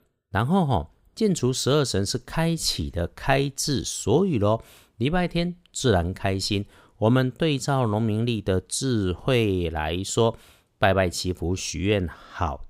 然后吼、哦，建除十二神是开启的，开字，所以咯，礼拜天自然开心。我们对照农民利的智慧来说，拜拜祈福许愿好